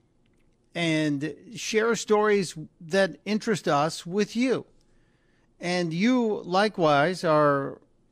and share stories that interest us with you. And you, likewise, are